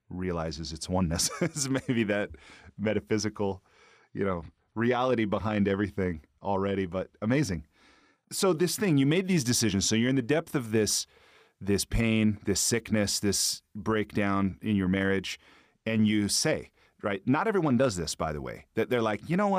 realizes its oneness. it's maybe that metaphysical, you know, reality behind everything already, but amazing. So this thing, you made these decisions. So you're in the depth of this this pain, this sickness, this breakdown in your marriage, and you say, right, not everyone does this, by the way, that they're like, you know